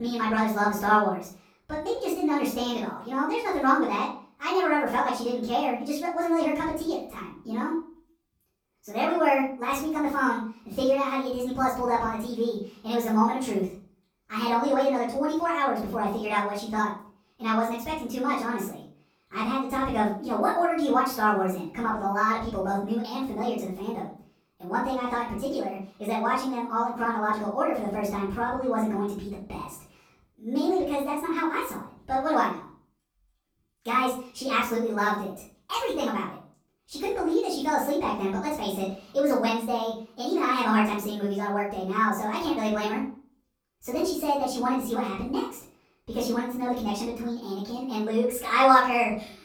me and my brother's love of Star Wars, but maybe just didn't understand it all. You know, there's nothing wrong with that. I never ever felt like she didn't care. It just re- wasn't really her cup of tea at the time, you know? So there we were, last week on the phone, and figuring out how to get Disney Plus pulled up on the TV, and it was the moment of truth. I had only to wait another 24 hours before I figured out what she thought. And I wasn't expecting too much, honestly. I've had the topic of, you know, what order do you watch Star Wars in come up with a lot of people, both new and familiar to the fandom. And one thing I thought in particular is that watching them all in chronological order for the first time probably wasn't going to be the best. Mainly because that's not how I saw it. But what do I know? Guys, she absolutely loved it. Everything about it. She couldn't believe that she fell asleep back then, but let's face it, it was a Wednesday, and even I have a hard time seeing movies on a work day now, so I can't really blame her. So then she said that she wanted to see what happened next because she wanted to know the connection between Anakin and Luke Skywalker.